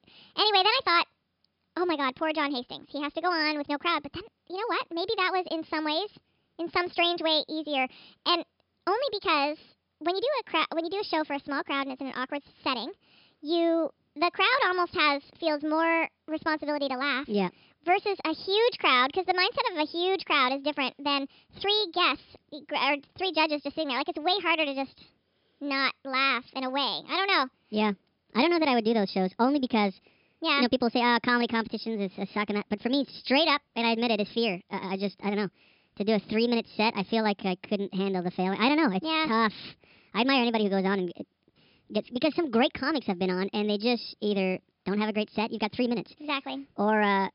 anyway, then I thought, oh my God, poor John Hastings. he has to go on with no crowd, but then, you know what? Maybe that was in some ways in some strange way easier and only because when you do a crowd, when you do a show for a small crowd and it's in an awkward setting you the crowd almost has feels more responsibility to laugh yeah versus a huge crowd cuz the mindset of a huge crowd is different than 3 guests or 3 judges just sitting there like it's way harder to just not laugh in a way i don't know yeah i don't know that i would do those shows only because yeah you know people say oh comedy competitions is a suck and that but for me straight up and i admit it is fear uh, i just i don't know to do a three minute set i feel like i couldn't handle the failing i don't know it's yeah. tough i admire anybody who goes on and gets because some great comics have been on and they just either don't have a great set, you've got three minutes. Exactly. Or, uh,